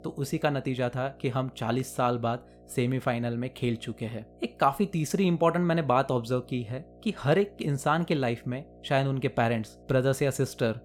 तो उसी का नतीजा था कि हम 40 साल बाद सेमीफाइनल में खेल चुके हैं एक काफी तीसरी इंपॉर्टेंट मैंने बात ऑब्जर्व की है कि हर एक इंसान के लाइफ में शायद उनके पेरेंट्स ब्रदर्स या सिस्टर